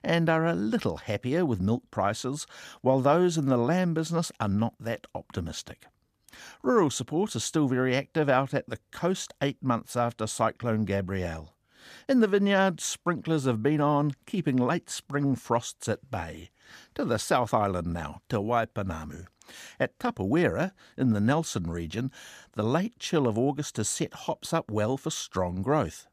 and are a little happier with milk prices, while those in the lamb business are not that optimistic. Rural support is still very active out at the coast eight months after Cyclone Gabrielle. In the vineyard sprinklers have been on, keeping late spring frosts at bay. To the South Island now, to Waipanamu. At Tapuera, in the Nelson region, the late chill of August has set hops up well for strong growth.